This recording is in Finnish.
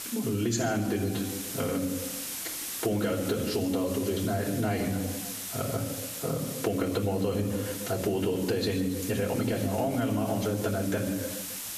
lisääntynyt puunkäyttö suuntautuu siis näihin puunkäyttömuotoihin tai puutuotteisiin. Ja se, mikä siinä on ongelma, on se, että näiden